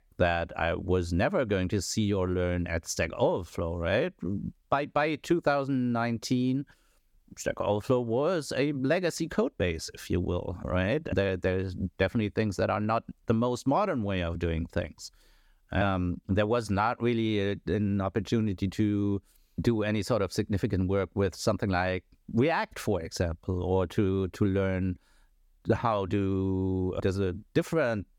that I was never going to see or learn at Stack Overflow, right? By, by 2019, Stack Overflow was a legacy code base, if you will, right? There, There's definitely things that are not the most modern way of doing things. Um, there was not really a, an opportunity to. Do any sort of significant work with something like React, for example, or to to learn how do does a different